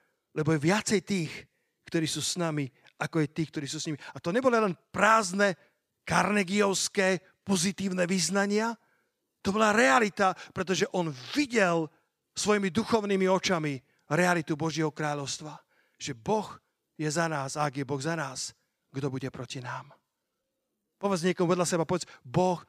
lebo je viacej tých, ktorí sú s nami, ako je tých, ktorí sú s nimi. A to nebolo len prázdne, karnegijovské, pozitívne vyznania. To bola realita, pretože on videl svojimi duchovnými očami realitu Božieho kráľovstva. Že Boh je za nás, a ak je Boh za nás, kto bude proti nám. Povedz niekomu vedľa seba, povedz, Boh